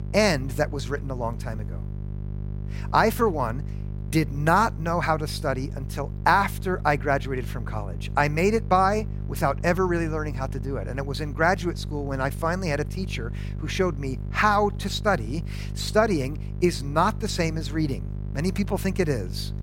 and that was written a long time ago. I, for one, did not know how to study until after I graduated from college. I made it by without ever really learning how to do it. And it was in graduate school when I finally had a teacher who showed me how to study. Studying is not the same as reading. Many people think it is.